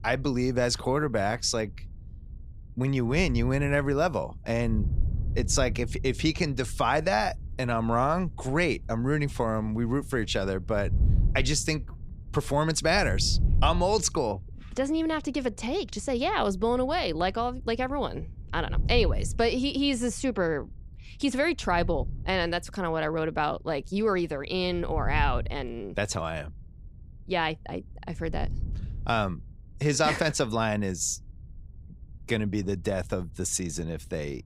I believe as quarterbacks, like when you win, you win at every level. And it's like if, if he can defy that and I'm wrong, great. I'm rooting for him, we root for each other. But I just think performance matters. I'm old school. Doesn't even have to give a take. Just say, Yeah, I was blown away, like all, like everyone. I don't know. Anyways, but he, he's a super he's very tribal. And that's kind of what I wrote about like you are either in or out and That's how I am. Yeah, I, I, I've heard that. Um his offensive line is gonna be the death of the season if they